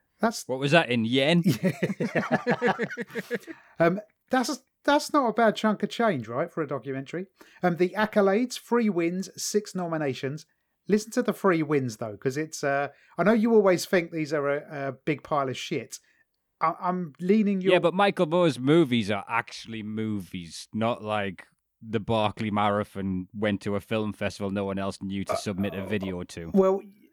that's what was that in yen? Yeah. um, that's that's not a bad chunk of change, right, for a documentary. And um, the accolades: three wins, six nominations. Listen to the free wins though, because it's. Uh, I know you always think these are a, a big pile of shit. I- I'm leaning you. Yeah, but Michael Moore's movies are actually movies, not like the Barclay Marathon went to a film festival no one else knew to submit a video to. Well